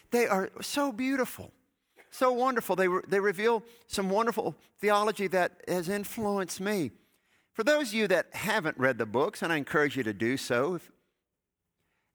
They are so beautiful, so wonderful. They they reveal some wonderful theology that has influenced me. For those of you that haven't read the books, and I encourage you to do so,